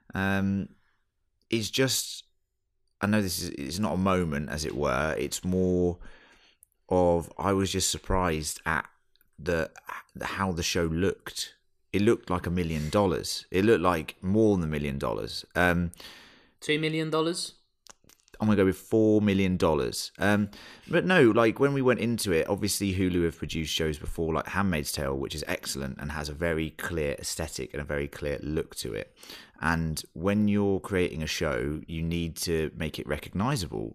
um, is just i know this is it's not a moment as it were it's more of i was just surprised at the how the show looked it looked like a million dollars. It looked like more than a million dollars. two million dollars. I'm going to go with $4 million. Um, but no, like when we went into it, obviously Hulu have produced shows before, like Handmaid's Tale, which is excellent and has a very clear aesthetic and a very clear look to it. And when you're creating a show, you need to make it recognizable